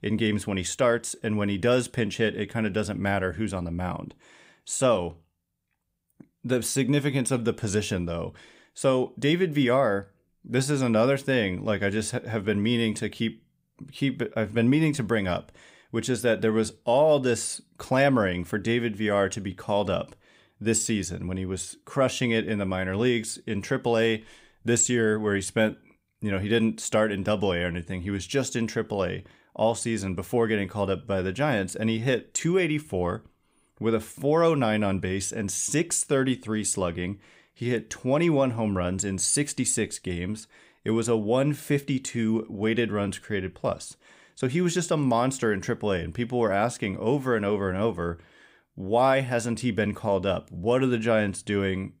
in games when he starts. And when he does pinch hit, it kind of doesn't matter who's on the mound. So, the significance of the position, though. So, David VR, this is another thing, like I just ha- have been meaning to keep, keep. I've been meaning to bring up, which is that there was all this clamoring for David VR to be called up this season when he was crushing it in the minor leagues, in AAA this year, where he spent. You know, he didn't start in double A or anything. He was just in triple A all season before getting called up by the Giants and he hit 284 with a 409 on base and 633 slugging. He hit 21 home runs in 66 games. It was a 152 weighted runs created plus. So he was just a monster in triple A and people were asking over and over and over, why hasn't he been called up? What are the Giants doing?